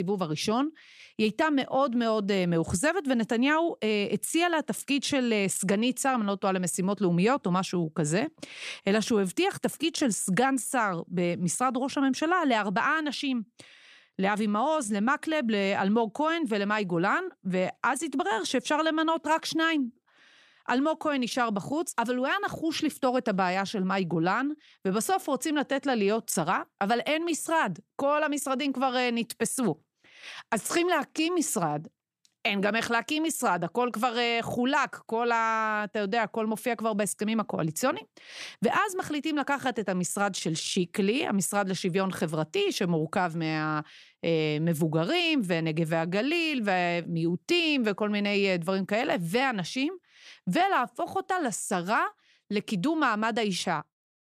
הראשון. היא הייתה מאוד מאוד מאוכזבת, ונתניהו הציע לה תפקיד של סגנית שר, אם אני לא טועה למשימות לאומיות או משהו כזה, אלא שהוא הבטיח תפקיד של סגן שר במשרד ראש הממשלה לארבעה אנשים. לאבי מעוז, למקלב, לאלמוג כהן ולמאי גולן, ואז התברר שאפשר למנות רק שניים. אלמוג כהן נשאר בחוץ, אבל הוא היה נחוש לפתור את הבעיה של מאי גולן, ובסוף רוצים לתת לה להיות צרה, אבל אין משרד, כל המשרדים כבר uh, נתפסו. אז צריכים להקים משרד. אין גם איך להקים משרד, הכל כבר חולק, כל ה... אתה יודע, הכל מופיע כבר בהסכמים הקואליציוניים. ואז מחליטים לקחת את המשרד של שיקלי, המשרד לשוויון חברתי, שמורכב מהמבוגרים, אה, ונגב והגליל, ומיעוטים, וכל מיני דברים כאלה, ואנשים, ולהפוך אותה לשרה לקידום מעמד האישה.